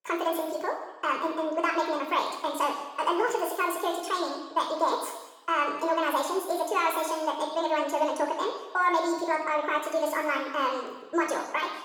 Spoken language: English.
confidence in people um, and, and without making them afraid. And so, a, a lot of the cybersecurity training that you get um, in organizations is a two hour session that they bring everyone into a room and talk with them. Or maybe people are, are required to do this online um, module, right?